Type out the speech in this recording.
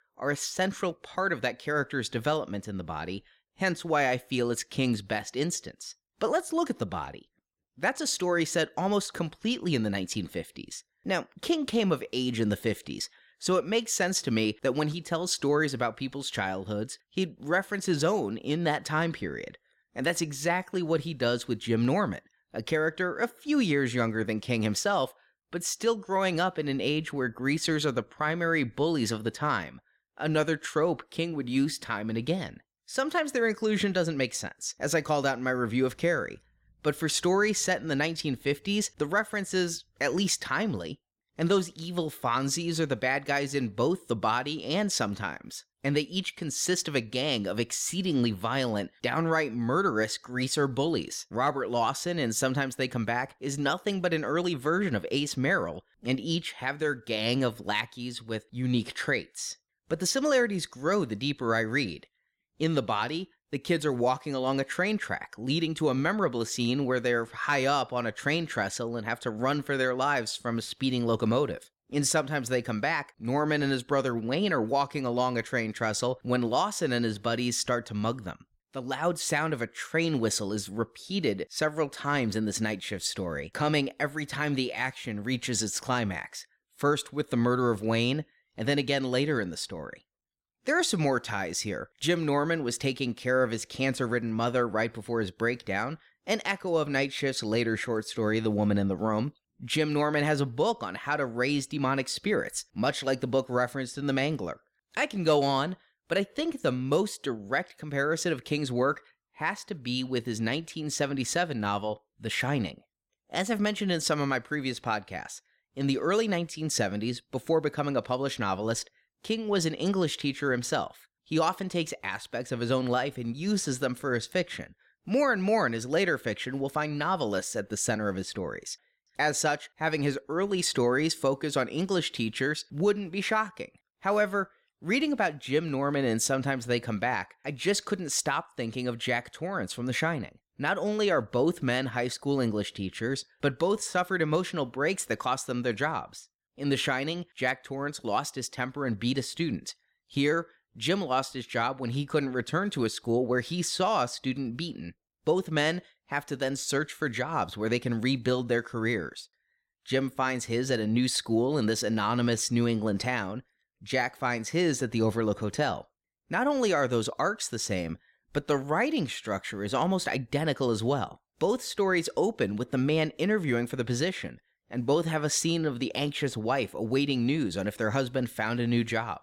are a central part of that character's development in The Body, Hence why I feel it's King's best instance. But let's look at the body. That's a story set almost completely in the 1950s. Now, King came of age in the 50s, so it makes sense to me that when he tells stories about people's childhoods, he'd reference his own in that time period. And that's exactly what he does with Jim Norman, a character a few years younger than King himself, but still growing up in an age where greasers are the primary bullies of the time. Another trope King would use time and again sometimes their inclusion doesn't make sense as i called out in my review of carrie but for stories set in the 1950s the reference is at least timely and those evil fonzies are the bad guys in both the body and sometimes and they each consist of a gang of exceedingly violent downright murderous greaser bullies robert lawson and sometimes they come back is nothing but an early version of ace merrill and each have their gang of lackeys with unique traits but the similarities grow the deeper i read in the body, the kids are walking along a train track, leading to a memorable scene where they're high up on a train trestle and have to run for their lives from a speeding locomotive. In Sometimes They Come Back, Norman and his brother Wayne are walking along a train trestle when Lawson and his buddies start to mug them. The loud sound of a train whistle is repeated several times in this night shift story, coming every time the action reaches its climax, first with the murder of Wayne, and then again later in the story there are some more ties here jim norman was taking care of his cancer-ridden mother right before his breakdown an echo of night Shift's later short story the woman in the room jim norman has a book on how to raise demonic spirits much like the book referenced in the mangler i can go on but i think the most direct comparison of king's work has to be with his 1977 novel the shining as i've mentioned in some of my previous podcasts in the early 1970s before becoming a published novelist King was an English teacher himself. He often takes aspects of his own life and uses them for his fiction. More and more in his later fiction, we'll find novelists at the center of his stories. As such, having his early stories focus on English teachers wouldn't be shocking. However, reading about Jim Norman and Sometimes They Come Back, I just couldn't stop thinking of Jack Torrance from The Shining. Not only are both men high school English teachers, but both suffered emotional breaks that cost them their jobs. In The Shining, Jack Torrance lost his temper and beat a student. Here, Jim lost his job when he couldn't return to a school where he saw a student beaten. Both men have to then search for jobs where they can rebuild their careers. Jim finds his at a new school in this anonymous New England town. Jack finds his at the Overlook Hotel. Not only are those arcs the same, but the writing structure is almost identical as well. Both stories open with the man interviewing for the position. And both have a scene of the anxious wife awaiting news on if their husband found a new